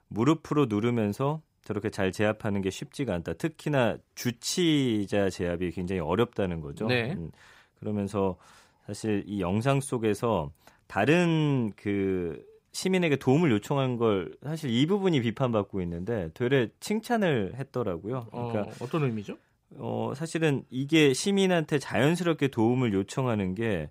무릎으로 누르면서 저렇게 잘 제압하는 게 쉽지가 않다. 특히나 주치자 제압이 굉장히 어렵다는 거죠. 네. 음, 그러면서 사실 이 영상 속에서 다른 그 시민에게 도움을 요청한 걸 사실 이 부분이 비판받고 있는데 도대체 칭찬을 했더라고요. 그러니까 어, 어떤 의미죠? 어 사실은 이게 시민한테 자연스럽게 도움을 요청하는 게